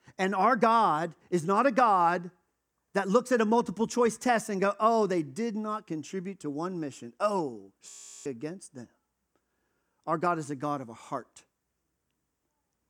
And our God is not a God that looks at a multiple choice test and go oh they did not contribute to one mission oh against them our god is a god of a heart